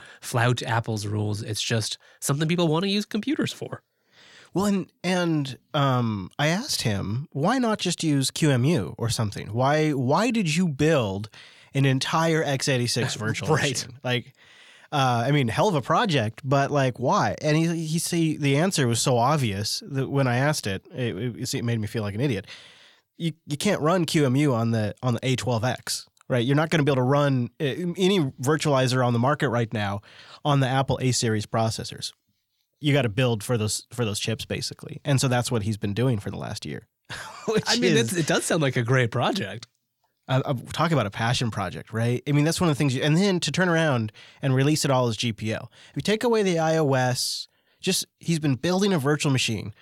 flout apple's rules it's just something people want to use computers for well and and um i asked him why not just use qmu or something why why did you build an entire x86 virtual right machine? like uh, i mean hell of a project but like why and he he see the answer was so obvious that when i asked it it, it, it made me feel like an idiot you, you can't run qmu on the on the a12x right you're not going to be able to run any virtualizer on the market right now on the apple a series processors you got to build for those for those chips basically and so that's what he's been doing for the last year i is, mean it does sound like a great project I uh, talk about a passion project, right? I mean, that's one of the things you, and then to turn around and release it all as GPL. If you take away the iOS, just he's been building a virtual machine